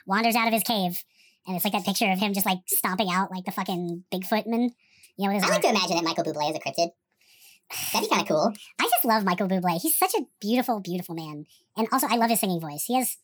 wanders out of his cave, and it's like that picture of him just like stomping out like the fucking Bigfoot man. You know what I arm. like to imagine that Michael Bublé is a cryptid. That'd be kind of cool. I just love Michael Bublé. He's such a beautiful beautiful man and also I love his singing voice. He has